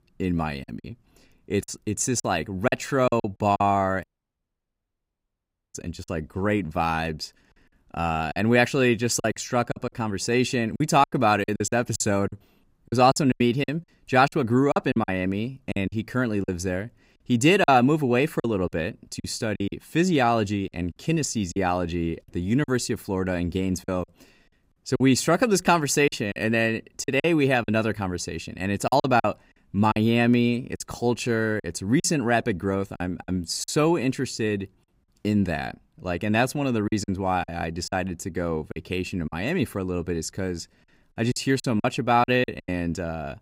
in Miami. It's it's this like retro bar, cocktails and just like great vibes. Uh, and we actually just like struck up a conversation. We talk about it in this episode. It was awesome to meet him. Joshua grew up in Miami and he currently lives there. He did uh, move away for a little bit to study physiology and kinesthesiology at the University of Florida in Gainesville. So we struck up this conversation and then today we have another conversation and it's all about miami its culture its recent rapid growth I'm, I'm so interested in that like and that's one of the reasons why i decided to go vacation to miami for a little bit is because i just hear so much about it and